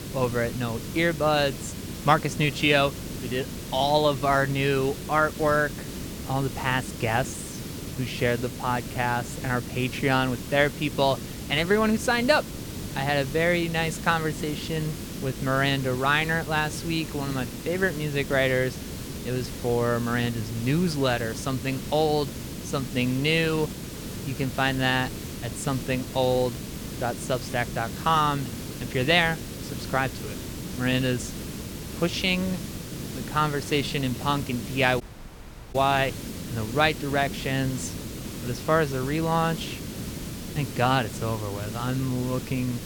over at No Earbuds, Marcus Nuccio, who did all of our new artwork, all the past guests who shared the podcast and our patreon with their people, and everyone who signed up. I had a very nice conversation with Miranda Reiner last week, one of my favorite music writers. It was for Miranda's newsletter. Something old, something new. You can find that at somethingold.substack.com. If you're there, subscribe to it. Miranda's pushing the conversation in punk and DIY in the right directions. But as far as the relaunch, thank God it's over with. I'm looking